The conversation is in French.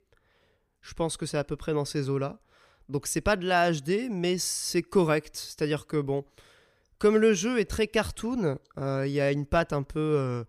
Je pense que c'est à peu près dans ces eaux-là. Donc c'est pas de la HD, mais c'est correct. C'est-à-dire que bon, comme le jeu est très cartoon, il euh, y a une patte un peu euh,